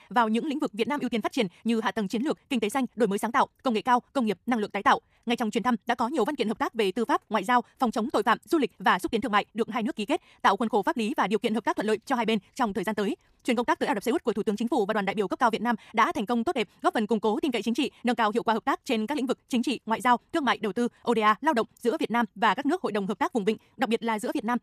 vào những lĩnh vực Việt Nam ưu tiên phát triển như hạ tầng chiến lược, kinh tế xanh, đổi mới sáng tạo, công nghệ cao, công nghiệp, năng lượng tái tạo ngay trong chuyến thăm đã có nhiều văn kiện hợp tác về tư pháp ngoại giao phòng chống tội phạm du lịch và xúc tiến thương mại được hai nước ký kết tạo khuôn khổ pháp lý và điều kiện hợp tác thuận lợi cho hai bên trong thời gian tới chuyến công tác tới ả rập xê út của thủ tướng chính phủ và đoàn đại biểu cấp cao việt nam đã thành công tốt đẹp góp phần củng cố tin cậy chính trị nâng cao hiệu quả hợp tác trên các lĩnh vực chính trị ngoại giao thương mại đầu tư oda lao động giữa Việt Nam và các nước hội đồng hợp tác vùng vịnh, đặc biệt là giữa Việt Nam